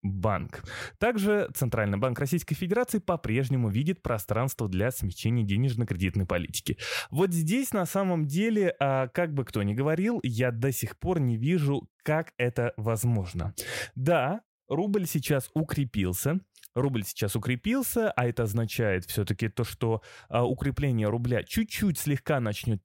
банк. Также Центральный банк Российской Федерации по-прежнему видит пространство для смягчения денежно-кредитной политики. Вот здесь, на самом деле, как бы кто ни говорил, я до сих пор не вижу, как это возможно. Да, рубль сейчас укрепился. Рубль сейчас укрепился, а это означает все-таки то, что э, укрепление рубля чуть-чуть слегка начнет